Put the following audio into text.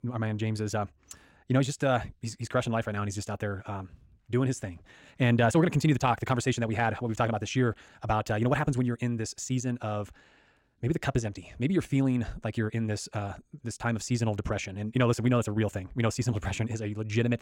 Our man James is, uh, you know, he's just, uh, he's, he's crushing life right now and he's just out there um, doing his thing. And uh, so we're going to continue the talk, the conversation that we had, what we've talked about this year about, uh, you know, what happens when you're in this season of maybe the cup is empty maybe you're feeling like you're in this uh, this time of seasonal depression and you know listen we know that's a real thing we know seasonal depression is a